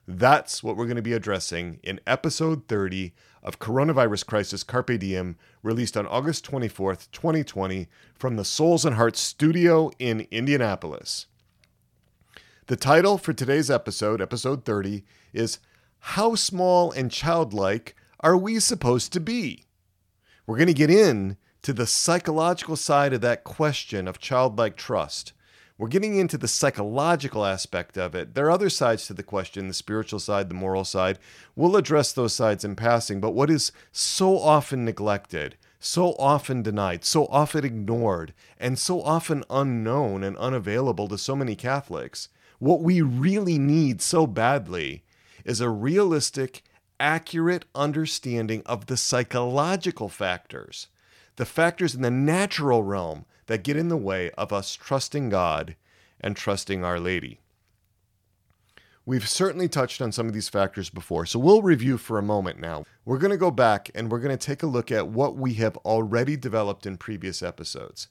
That's what we're going to be addressing in episode 30 of Coronavirus Crisis Carpe Diem, released on August 24th, 2020, from the Souls and Hearts Studio in Indianapolis. The title for today's episode, episode 30, is How Small and Childlike Are We Supposed to Be? We're going to get in to the psychological side of that question of childlike trust. We're getting into the psychological aspect of it. There are other sides to the question, the spiritual side, the moral side. We'll address those sides in passing, but what is so often neglected, so often denied, so often ignored, and so often unknown and unavailable to so many Catholics, what we really need so badly is a realistic Accurate understanding of the psychological factors, the factors in the natural realm that get in the way of us trusting God and trusting Our Lady. We've certainly touched on some of these factors before, so we'll review for a moment now. We're going to go back and we're going to take a look at what we have already developed in previous episodes.